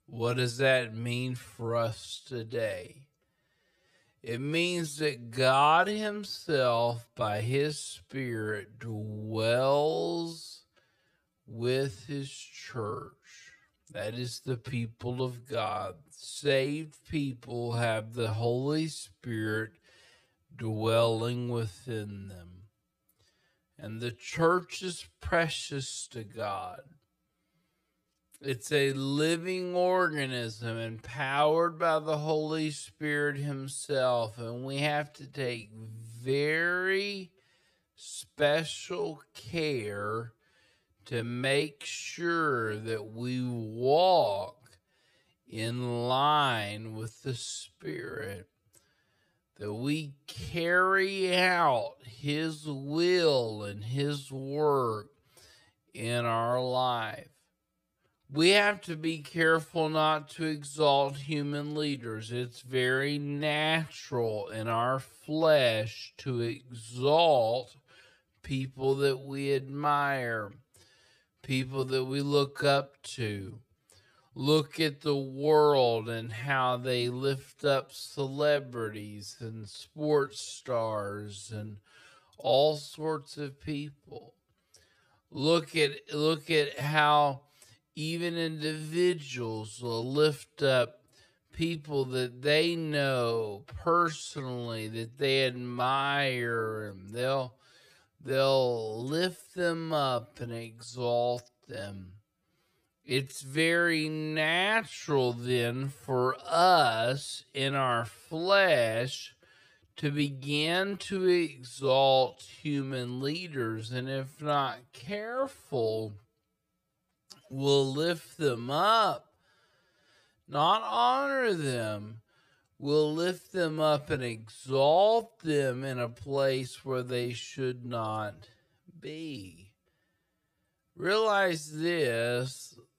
what does that mean for us today? It means that God Himself, by His Spirit, dwells with His church. That is the people of God. Saved people have the Holy Spirit dwelling within them. And the church is precious to God. It's a living organism empowered by the Holy Spirit Himself. And we have to take very special care to make sure that we walk in line with the Spirit, that we carry out His will and His work in our life. We have to be careful not to exalt human leaders. It's very natural in our flesh to exalt people that we admire, people that we look up to. Look at the world and how they lift up celebrities and sports stars and all sorts of people. Look at look at how even individuals will lift up people that they know personally that they admire and they'll they'll lift them up and exalt them. It's very natural then for us in our flesh to begin to exalt human leaders and if not careful, Will lift them up, not honor them. We'll lift them up and exalt them in a place where they should not be. Realize this